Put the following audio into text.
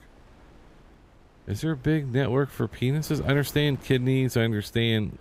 Is there a big network for penises? I understand kidneys. I understand